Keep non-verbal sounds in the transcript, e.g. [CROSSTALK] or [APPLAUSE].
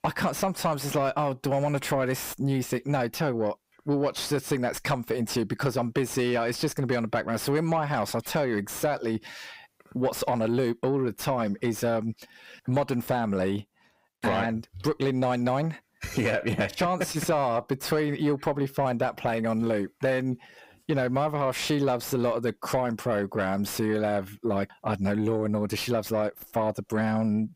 I can't sometimes it's like, oh, do I want to try this new thing? No, tell you what, we'll watch the thing that's comforting to you because I'm busy, it's just going to be on the background. So, in my house, I'll tell you exactly what's on a loop all the time is um, Modern Family right. and Brooklyn 9 [LAUGHS] Yeah, yeah, chances are between you'll probably find that playing on loop then. You know, my other half, she loves a lot of the crime programs. So you'll have like, I don't know, Law and Order. She loves like Father Brown,